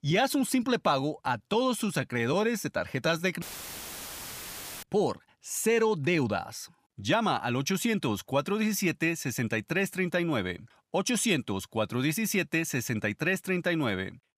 y haz un simple pago a todos tus acreedores de tarjetas de crédito. por Cero Deudas. Llama al 800-417-6339.